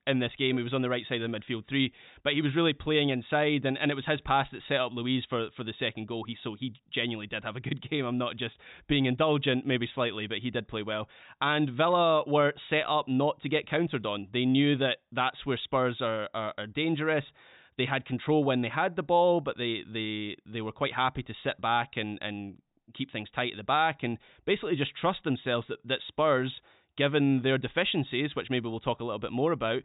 in this game he was on the right side of the midfield three but he was really playing inside and and it was his pass that set up louise for for the second goal he so he genuinely did have a good game i'm not just being indulgent maybe slightly but he did play well and villa were set up not to get countered on they knew that that's where spurs are are, are dangerous they had control when they had the ball, but they they they were quite happy to sit back and and keep things tight at the back and basically just trust themselves that that Spurs, given their deficiencies, which maybe we'll talk a little bit more about,